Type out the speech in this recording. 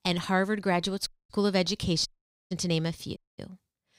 and harvard graduate school of education to name a few